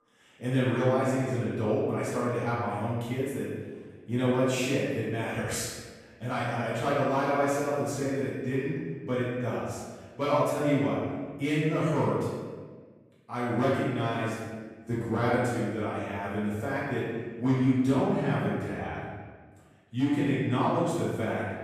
and then realizing as an adult when I started to have my own kids that, you know what, shit, it matters. And I, and I tried to lie to myself and say that it didn't, but it does. But I'll tell you what, in the hurt, I recognized the gratitude that I have and the fact that when you don't have a dad, you can acknowledge the fact